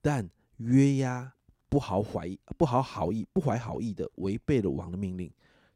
但。约压不好怀不好好意不怀好意的违背了王的命令